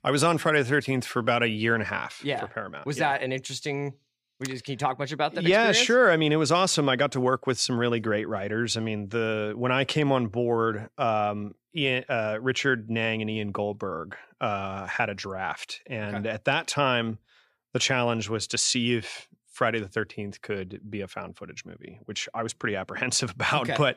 I was on Friday the 13th for about a year and a half yeah. for Paramount. Was yeah. that an interesting... Can you talk much about that? Experience? Yeah, sure. I mean, it was awesome. I got to work with some really great writers. I mean, the when I came on board, um, Ian, uh, Richard Nang and Ian Goldberg uh, had a draft, and okay. at that time, the challenge was to see if Friday the Thirteenth could be a found footage movie, which I was pretty apprehensive about. Okay.